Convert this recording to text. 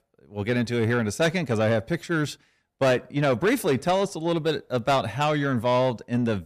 we'll get into it here in a second cuz I have pictures but you know briefly tell us a little bit about how you're involved in the